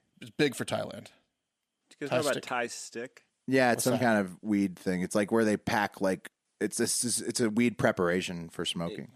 Just, it's big for Thailand. Did you guys Thai know about stick? Thai stick? Yeah, it's What's some that? kind of weed thing. It's like where they pack like. It's, it's it's a weed preparation for smoking.